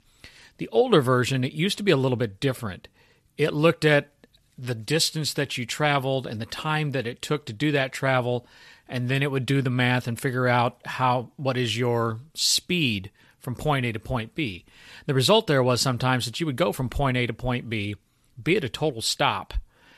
The older version it used to be a little bit different. It looked at the distance that you traveled and the time that it took to do that travel, and then it would do the math and figure out how what is your speed from point A to point B. The result there was sometimes that you would go from point A to point B, be at a total stop.